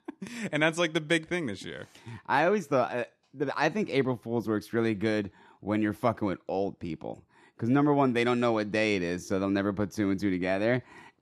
and that's like the big thing this year i always thought uh, that i think april fools works really good when you're fucking with old people cuz number one they don't know what day it is so they'll never put two and two together